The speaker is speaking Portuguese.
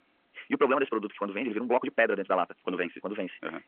E o problema desse produto é que quando vende, ele vira um bloco de pedra dentro da lata. Quando vence. Quando vence.